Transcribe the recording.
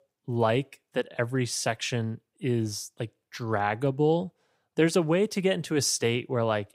like that every section is like draggable there's a way to get into a state where like